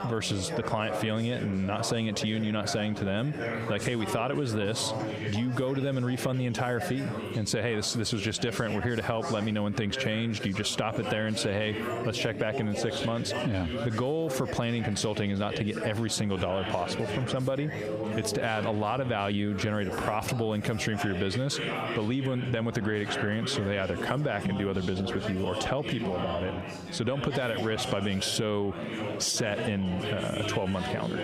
versus the client feeling it and not saying it to you and you not saying to them, like, hey, we thought it was this. Do you go to them and refund the entire fee and say, hey, this, this was just different? We're here to help. Let me know when things change. Do you just stop it there and say, hey, let's check back in in six months? Yeah. The goal for planning consulting is not to get every single dollar possible from somebody, it's to add a lot of value, generate a profitable income stream for your business. Leave them with a great experience, so they either come back and do other business with you or tell people about it. So don't put that at risk by being so set in uh, a twelve-month calendar.